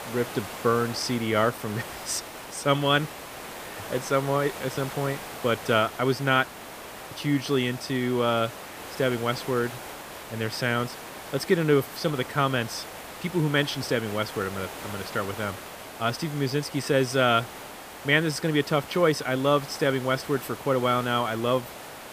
ripped a burned CDR from someone at some way, at some point, but uh, I was not hugely into uh, stabbing westward and their sounds let's get into some of the comments people who mentioned stabbing westward i'm going to i'm going to start with them uh, steven Muzinski says uh, man this is going to be a tough choice i loved stabbing westward for quite a while now i love